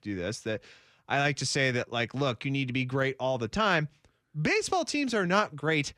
do this that I like to say that, like, look, you need to be great all the time. Baseball teams are not great